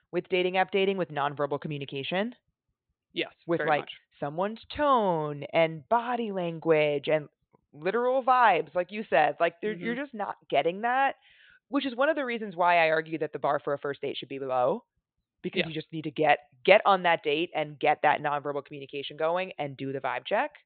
with dating app dating with nonverbal communication yes with like much. someone's tone and body language and literal vibes like you said like mm-hmm. you're just not getting that which is one of the reasons why i argue that the bar for a first date should be low because yes. you just need to get get on that date and get that nonverbal communication going and do the vibe check